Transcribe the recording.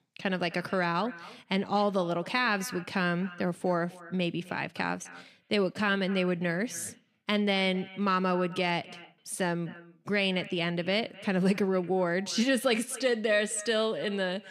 kind of like a corral and all the little calves would come there were four maybe five calves they would come and they would nurse and then mama would get some grain at the end of it kind of like a reward she just like stood there still in the